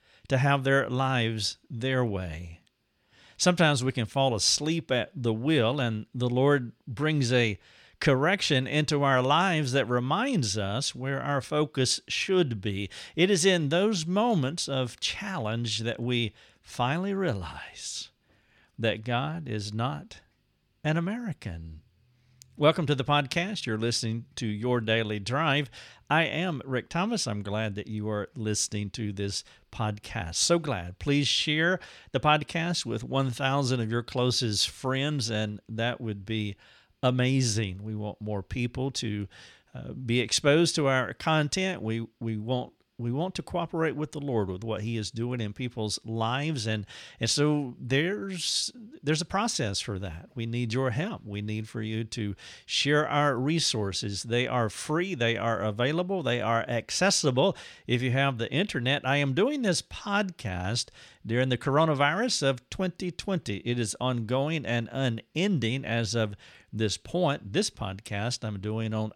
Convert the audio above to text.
to have their lives their way. Sometimes we can fall asleep at the will, and the Lord brings a correction into our lives that reminds us where our focus should be. It is in those moments of challenge that we finally realize that God is not an American. Welcome to the podcast. You're listening to Your Daily Drive. I am Rick Thomas. I'm glad that you are listening to this podcast. So glad. Please share the podcast with 1000 of your closest friends and that would be amazing. We want more people to uh, be exposed to our content. We we want we want to cooperate with the lord with what he is doing in people's lives and, and so there's there's a process for that we need your help we need for you to share our resources they are free they are available they are accessible if you have the internet i am doing this podcast during the coronavirus of 2020 it is ongoing and unending as of this point this podcast i'm doing on